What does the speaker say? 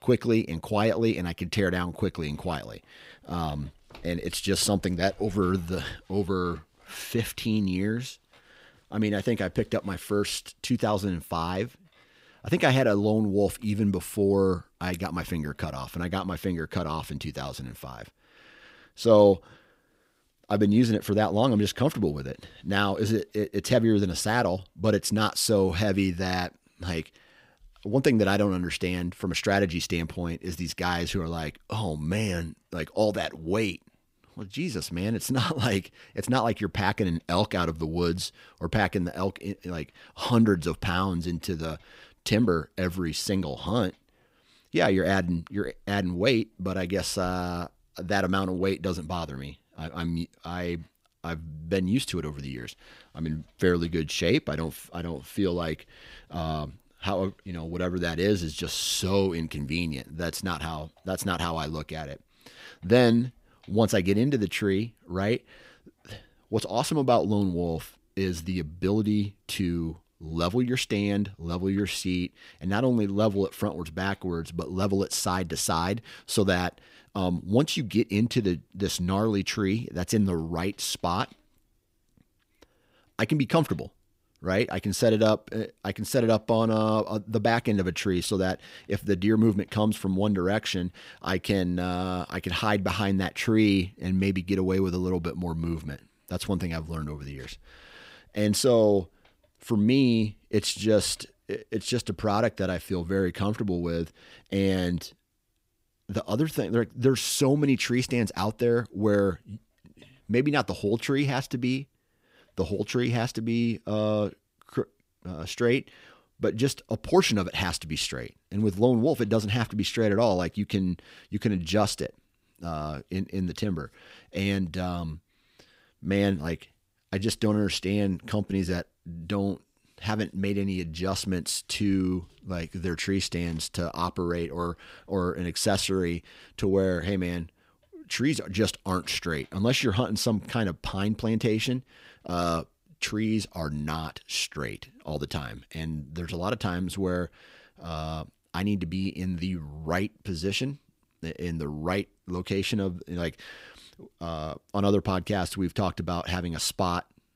quickly and quietly, and I can tear down quickly and quietly. Um, and it's just something that over the over 15 years, I mean, I think I picked up my first 2005. I think I had a lone wolf even before I got my finger cut off, and I got my finger cut off in 2005. So i've been using it for that long i'm just comfortable with it now is it, it, it's heavier than a saddle but it's not so heavy that like one thing that i don't understand from a strategy standpoint is these guys who are like oh man like all that weight well jesus man it's not like it's not like you're packing an elk out of the woods or packing the elk in, like hundreds of pounds into the timber every single hunt yeah you're adding, you're adding weight but i guess uh, that amount of weight doesn't bother me I, I'm I I've been used to it over the years. I'm in fairly good shape. I don't I don't feel like uh, how you know whatever that is is just so inconvenient. That's not how that's not how I look at it. Then once I get into the tree, right? What's awesome about Lone Wolf is the ability to level your stand, level your seat, and not only level it frontwards backwards, but level it side to side so that um, once you get into the this gnarly tree that's in the right spot, I can be comfortable, right? I can set it up I can set it up on a, a, the back end of a tree so that if the deer movement comes from one direction, I can uh, I can hide behind that tree and maybe get away with a little bit more movement. That's one thing I've learned over the years. And so, for me, it's just it's just a product that I feel very comfortable with, and the other thing, like, there's so many tree stands out there where maybe not the whole tree has to be, the whole tree has to be uh, uh, straight, but just a portion of it has to be straight. And with Lone Wolf, it doesn't have to be straight at all. Like you can you can adjust it uh, in in the timber, and um, man, like. I just don't understand companies that don't haven't made any adjustments to like their tree stands to operate or or an accessory to where hey man trees are, just aren't straight unless you're hunting some kind of pine plantation uh, trees are not straight all the time and there's a lot of times where uh, I need to be in the right position in the right location of like. Uh, on other podcasts we've talked about having a spot